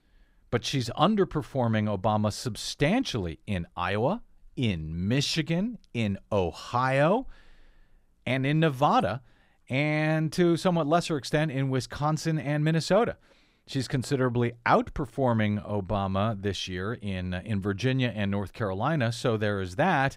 but she's underperforming Obama substantially in Iowa in Michigan in Ohio and in Nevada and to somewhat lesser extent in Wisconsin and Minnesota She's considerably outperforming Obama this year in in Virginia and North Carolina. so there is that.